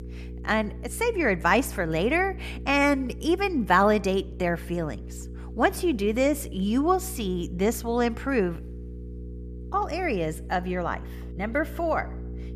And save your advice for later and even validate their feelings. Once you do this, you will see this will improve all areas of your life. Number four,